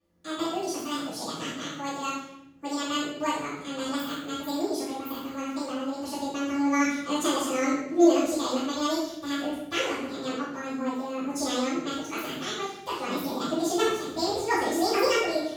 ebben ők is azt a lehetőséget látták, hogy hogy én ebben boldogabb ember leszek, mert azért én mindig is sokkal jobban szerettem volna a fényben lenni, mint a sötétben tanulva, ö, csendesen a mindennapi sikereimet megélni. Tehát ők támogattak engem abban, hogy, hogy, csináljam, mert ők csak azt látták, hogy tök jól néz ki a gyerekük, és hogy bekapcsolják a tévét, és hogy ott vagyok. És az én, az én akkori